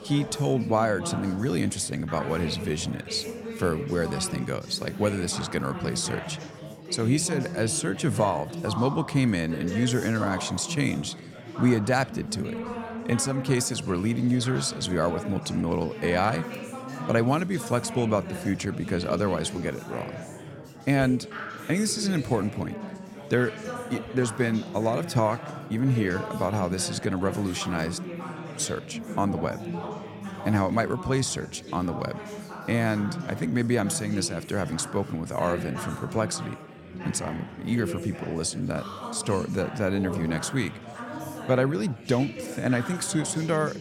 he told Wired something really interesting about what his vision is for where this thing goes like whether this is going to replace search. So he said as search evolved as mobile came in and user interactions changed we adapted to it. In some cases we're leading users as we are with multimodal AI but I want to be flexible about the future because otherwise we'll get it wrong. And I think this is an important point. There there's been a lot of talk even here about how this is going to revolutionize search on the web, and how it might replace search on the web, and I think maybe I'm saying this after having spoken with arvin from Perplexity, and so I'm eager for people to listen to that story, that that interview next week. But I really don't, th- and I think Sundar